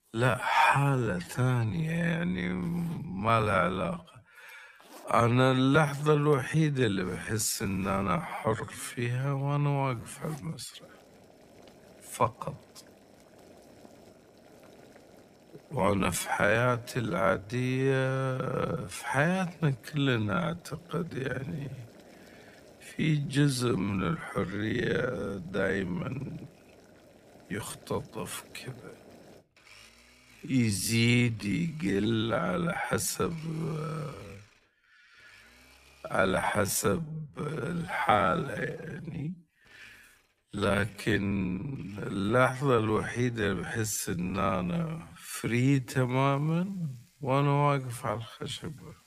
لا حالة ثانية يعني ما لها علاقة أنا اللحظة الوحيدة اللي بحس إن أنا حر فيها وأنا واقف على المسرح فقط وأنا في حياتي العادية في حياتنا كلنا أعتقد يعني في جزء من الحرية دائما يختطف كذا يزيد يقل على حسب على حسب الحالة يعني لكن اللحظه الوحيده اللي بحس ان انا فري تماما وانا واقف على الخشبه